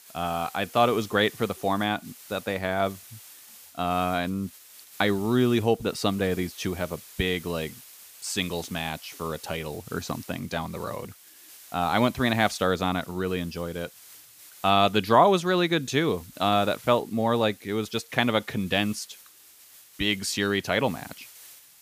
uh, i thought it was great for the format that they have uh, and i really hope that someday these two have a big like singles match for a title or something down the road uh, i went three and a half stars on it really enjoyed it uh, the draw was really good too uh, that felt more like it was just kind of a condensed big series title match uh,